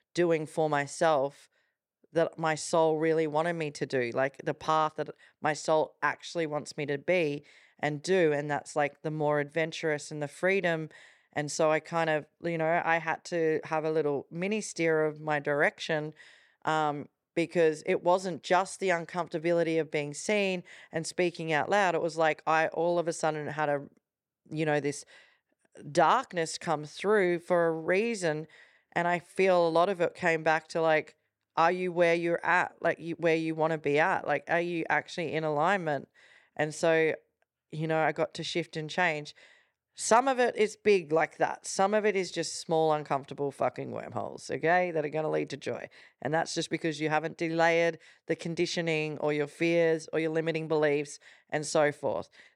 doing for myself that my soul really wanted me to do like the path that my soul actually wants me to be and do and that's like the more adventurous and the freedom and so i kind of you know i had to have a little mini steer of my direction um because it wasn't just the uncomfortability of being seen and speaking out loud it was like i all of a sudden had a you know this darkness come through for a reason and i feel a lot of it came back to like are you where you're at like you, where you want to be at like are you actually in alignment and so you know i got to shift and change some of it is big like that. Some of it is just small, uncomfortable fucking wormholes, okay? That are gonna lead to joy. And that's just because you haven't delayed the conditioning or your fears or your limiting beliefs and so forth.